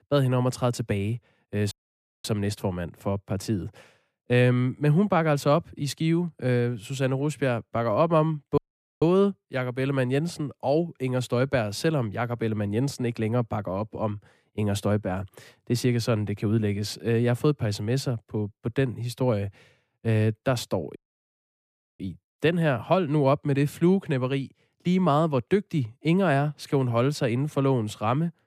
bad hende om at træde tilbage øh, som næstformand for partiet. Øh, men hun bakker altså op i Skive, øh, Susanne Rusbjerg bakker op om både Jakob Ellemann Jensen og Inger Støjberg, selvom Jakob Ellemann Jensen ikke længere bakker op om Inger Støjbær. Det er cirka sådan, det kan udlægges. Jeg har fået et par sms'er på, på den historie, der står i den her. Hold nu op med det flueknæbberi. Lige meget hvor dygtig Inger er, skal hun holde sig inden for lovens ramme.